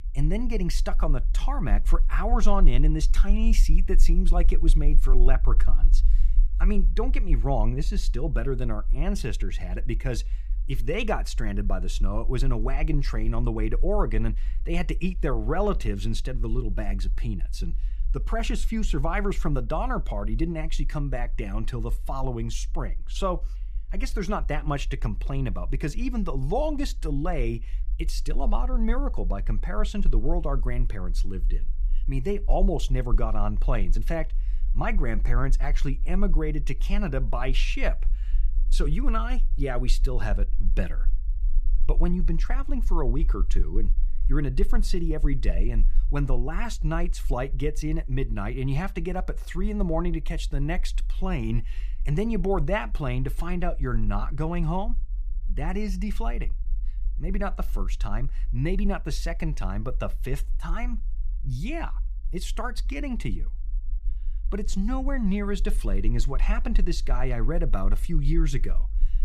And then getting stuck on the tarmac for hours on end in this tiny seat that seems like it was made for leprechauns. I mean, don't get me wrong, this is still better than our ancestors had it because if they got stranded by the snow, it was in a wagon train on the way to Oregon and they had to eat their relatives instead of the little bags of peanuts. And the precious few survivors from the Donner Party didn't actually come back down till the following spring. So I guess there's not that much to complain about because even the longest delay. It's still a modern miracle by comparison to the world our grandparents lived in. I mean, they almost never got on planes. In fact, my grandparents actually emigrated to Canada by ship. So you and I, yeah, we still have it better. But when you've been traveling for a week or two, and you're in a different city every day, and when the last night's flight gets in at midnight, and you have to get up at three in the morning to catch the next plane, and then you board that plane to find out you're not going home, that is deflating. Maybe not the first time, maybe not the second time, but the fifth time? Yeah, it starts getting to you. But it's nowhere near as deflating as what happened to this guy I read about a few years ago.